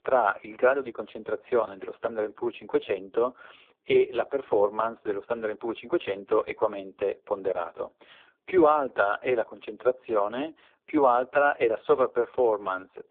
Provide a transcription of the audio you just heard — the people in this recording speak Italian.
tra il grado di concentrazione dello Standard Poor's 500 e la performance dello Standard Poor's 500 equamente ponderato. Più alta è la concentrazione, più alta è la sovraperformance